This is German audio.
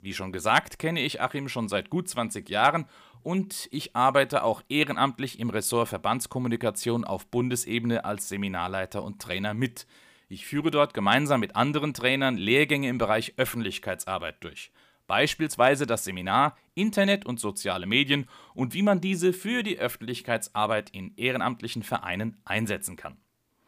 Wie schon gesagt, kenne ich Achim schon seit gut 20 Jahren und ich arbeite auch ehrenamtlich im Ressort Verbandskommunikation auf Bundesebene als Seminarleiter und Trainer mit. Ich führe dort gemeinsam mit anderen Trainern Lehrgänge im Bereich Öffentlichkeitsarbeit durch. Beispielsweise das Seminar Internet und soziale Medien und wie man diese für die Öffentlichkeitsarbeit in ehrenamtlichen Vereinen einsetzen kann.